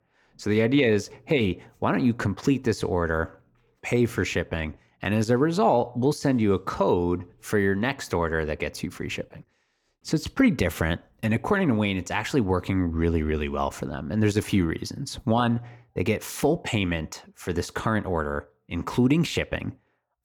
So the idea is hey, why don't you complete this order, pay for shipping, and as a result, we'll send you a code for your next order that gets you free shipping. So, it's pretty different. And according to Wayne, it's actually working really, really well for them. And there's a few reasons. One, they get full payment for this current order, including shipping